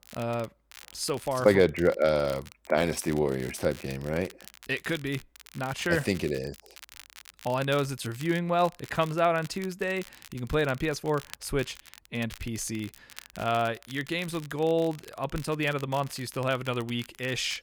uh, so far it's like a dr- uh, dynasty warriors type game right it could be not sure i think it is all I know is it's reviewing well. It comes out on Tuesday. You can play it on PS4, Switch, and PC. Uh, your games with gold up until the end of the month, you still have another week ish.